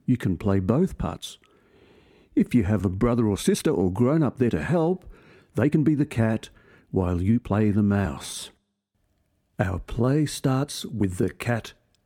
you can play both parts. If you have a brother or sister or grown up there to help, they can be the cat while you play the mouse. Our play starts with the cat